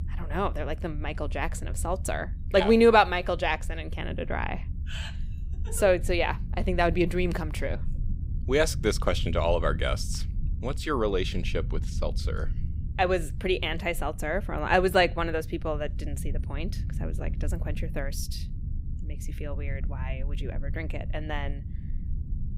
I don't know. They're like the Michael Jackson of seltzer. Like yeah. we knew about Michael Jackson and Canada Dry. So so yeah, I think that would be a dream come true. We ask this question to all of our guests. What's your relationship with seltzer? I was pretty anti-seltzer for a long I was like one of those people that didn't see the point cuz I was like it doesn't quench your thirst. It makes you feel weird. Why would you ever drink it? And then